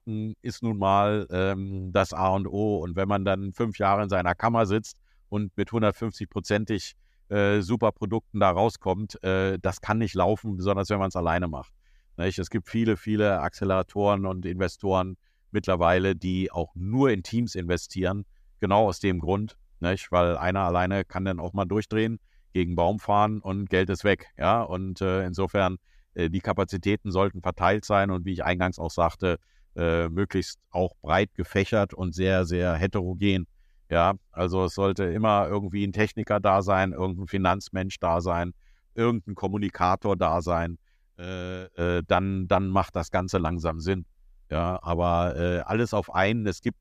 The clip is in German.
ist nun mal ähm, das A und O. Und wenn man dann fünf Jahre in seiner Kammer sitzt und mit 150 Prozentig äh, Superprodukten da rauskommt, äh, das kann nicht laufen, besonders wenn man es alleine macht. Nicht? Es gibt viele, viele Akzeleratoren und Investoren mittlerweile, die auch nur in Teams investieren, genau aus dem Grund, nicht? weil einer alleine kann dann auch mal durchdrehen, gegen einen Baum fahren und Geld ist weg. Ja, und äh, insofern äh, die Kapazitäten sollten verteilt sein und wie ich eingangs auch sagte, äh, möglichst auch breit gefächert und sehr, sehr heterogen. Ja, also es sollte immer irgendwie ein Techniker da sein, irgendein Finanzmensch da sein, irgendein Kommunikator da sein, äh, äh, dann, dann macht das Ganze langsam Sinn. Ja, aber äh, alles auf einen, es gibt